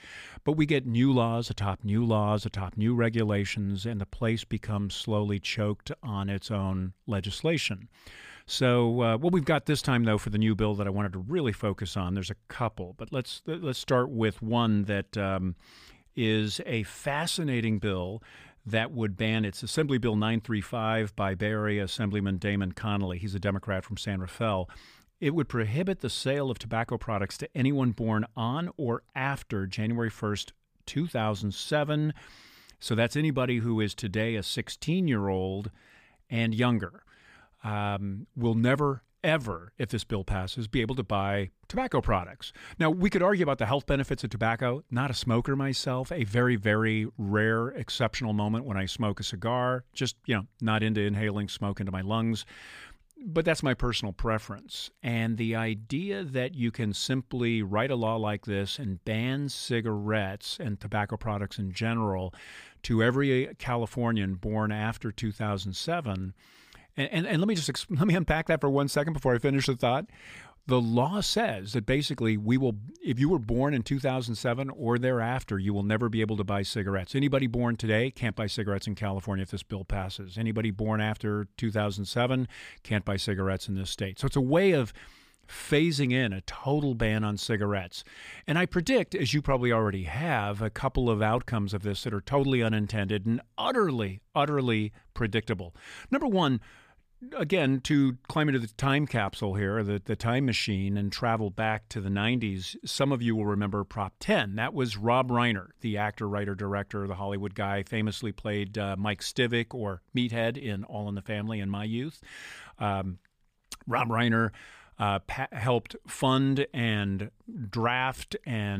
But we get new laws atop new laws, atop new regulations, and the place becomes slowly choked on its own legislation. So, uh, what well, we've got this time, though, for the new bill that I wanted to really focus on, there's a couple, but let's, let's start with one that. Um, is a fascinating bill that would ban it's assembly bill 935 by barry assemblyman damon connolly he's a democrat from san rafael it would prohibit the sale of tobacco products to anyone born on or after january 1st 2007 so that's anybody who is today a 16 year old and younger um, will never ever if this bill passes be able to buy tobacco products. Now, we could argue about the health benefits of tobacco. Not a smoker myself, a very very rare exceptional moment when I smoke a cigar, just, you know, not into inhaling smoke into my lungs, but that's my personal preference. And the idea that you can simply write a law like this and ban cigarettes and tobacco products in general to every Californian born after 2007 and, and, and let me just exp- let me unpack that for one second before I finish the thought the law says that basically we will if you were born in 2007 or thereafter you will never be able to buy cigarettes anybody born today can't buy cigarettes in California if this bill passes anybody born after 2007 can't buy cigarettes in this state so it's a way of phasing in a total ban on cigarettes and i predict as you probably already have a couple of outcomes of this that are totally unintended and utterly utterly predictable number 1 Again, to climb into the time capsule here, the, the time machine, and travel back to the 90s, some of you will remember Prop 10. That was Rob Reiner, the actor, writer, director, the Hollywood guy, famously played uh, Mike Stivic or Meathead in All in the Family in my youth. Um, Rob Reiner. Uh, pa- helped fund and draft